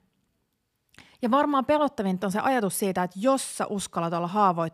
Ja varmaan pelottavin on se ajatus siitä, että jos sä uskallat olla